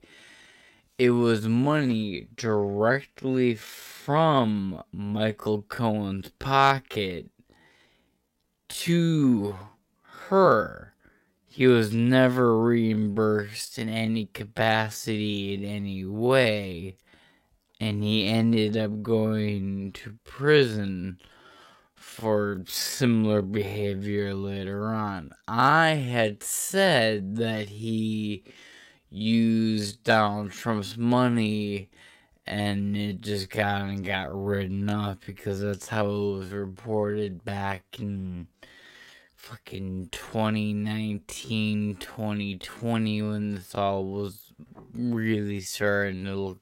It was money directly from Michael Cohen's pocket to her. He was never reimbursed in any capacity in any way, and he ended up going to prison for similar behavior later on. I had said that he used Donald Trump's money and it just got and got written off because that's how it was reported back in fucking 2019, 2020 when this all was really starting to look